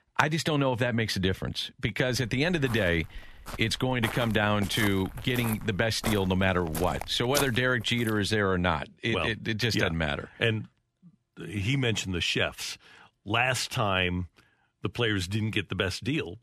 i just don't know if that makes a difference because at the end of the day it's going to come down to getting the best deal no matter what so whether derek jeter is there or not it, well, it, it just yeah. doesn't matter and he mentioned the chefs. Last time the players didn't get the best deal